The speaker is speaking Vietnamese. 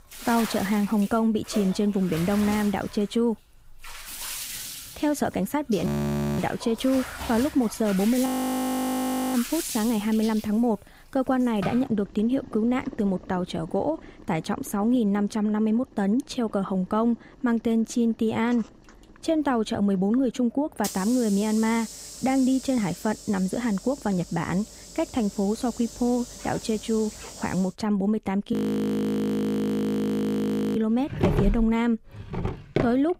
tàu chở hàng Hồng Kông bị chìm trên vùng biển Đông Nam đảo Jeju. Theo Sở Cảnh sát Biển đảo Jeju, vào lúc 1 giờ 45 phút sáng ngày 25 tháng 1, cơ quan này đã nhận được tín hiệu cứu nạn từ một tàu chở gỗ tải trọng 6.551 tấn treo cờ Hồng Kông mang tên Chin Tian. Trên tàu chở 14 người Trung Quốc và 8 người Myanmar đang đi trên hải phận nằm giữa Hàn Quốc và Nhật Bản, cách thành phố Soquipo, đảo Jeju, khoảng 148 km về phía đông nam. Tới lúc